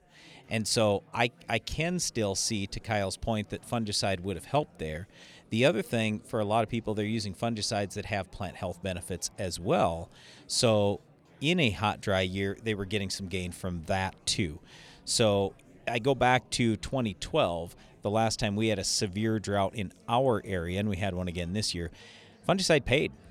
And so I I can still see to Kyle's point that fungicide would have helped there. The other thing for a lot of people, they're using fungicides that have plant health benefits as well. So in a hot, dry year they were getting some gain from that too. So I go back to 2012, the last time we had a severe drought in our area, and we had one again this year. Fungicide paid,